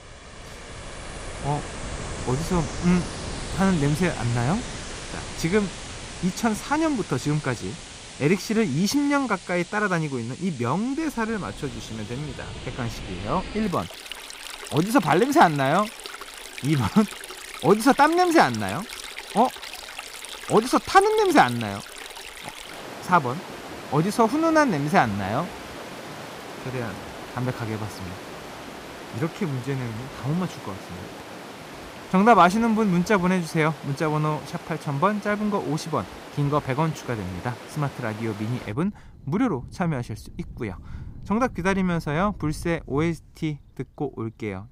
어, 어디서, 음, 타는 냄새 안 나요? 자, 지금, 2004년부터 지금까지 에릭 씨를 20년 가까이 따라다니고 있는 이 명대사를 맞춰주시면 됩니다. 객관식이에요. 1번. 어디서 발 냄새 안 나요? 2번. 어디서 땀 냄새 안 나요? 어, 어디서 타는 냄새 안 나요? 어, 4번. 어디서 훈훈한 냄새 안나요? 최대한 담백하게 해봤습니다. 이렇게 문제 내면 다못 맞출 것 같은데 정답 아시는 분 문자 보내주세요. 문자번호 #18000번 짧은 거 50원 긴거 100원 추가됩니다. 스마트 라디오 미니 앱은 무료로 참여하실 수있고요 정답 기다리면서요. 불세 ost 듣고 올게요.